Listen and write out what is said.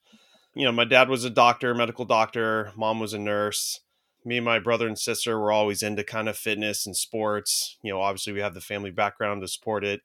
You know, my dad was a doctor, medical doctor. Mom was a nurse. Me and my brother and sister were always into kind of fitness and sports. You know, obviously we have the family background to support it.